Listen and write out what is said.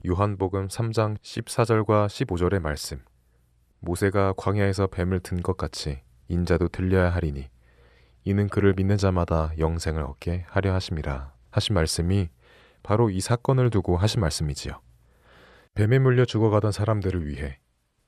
요한 복음 3장 14절과 15절의 말씀, 모세가 광야에서 뱀을 든것 같이 인자도 들려야 하리니 이는 그를 믿는 자마다 영생을 얻게 하려 하심이라 하신 말씀이 바로 이 사건을 두고 하신 말씀이지요. 뱀에 물려 죽어가던 사람들을 위해